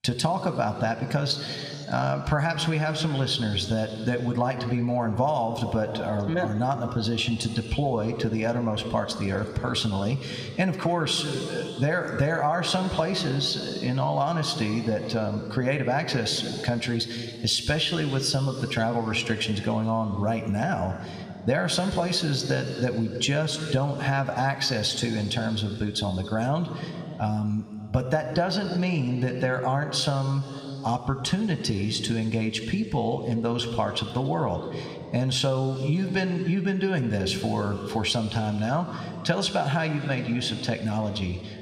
to talk about that because uh, perhaps we have some listeners that that would like to be more involved, but are, yeah. are not in a position to deploy to the uttermost parts of the earth personally. And of course, there, there are some places, in all honesty, that um, creative access countries, especially with some of the travel restrictions going on right now, there are some places that, that we just don't have access to in terms of boots on the ground. Um, but that doesn't mean that there aren't some opportunities to engage people in those parts of the world. And so you've been, you've been doing this for, for some time now. Tell us about how you've made use of technology